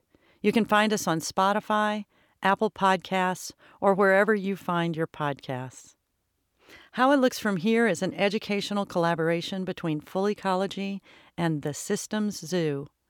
You can find us on Spotify, Apple Podcasts, or wherever you find your podcasts. How It Looks From Here is an educational collaboration between Full Ecology and The Systems Zoo.